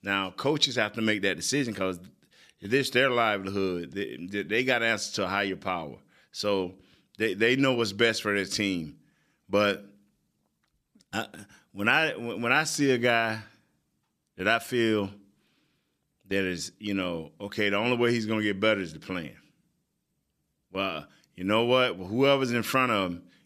now coaches have to make that decision because this their livelihood. They they got an answers to a higher power, so they they know what's best for their team. But I, when I when I see a guy that I feel that is you know okay, the only way he's gonna get better is to play. Well. You know what? Well, whoever's in front of them,